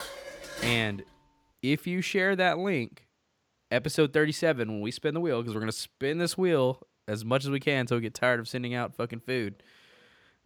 and if you share that link episode 37 when we spin the wheel because we're gonna spin this wheel as much as we can until we get tired of sending out fucking food